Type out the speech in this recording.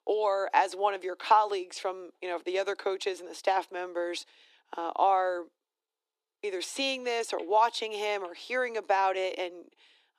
or as one of your colleagues from you know the other coaches and the staff members uh, are either seeing this or watching him or hearing about it and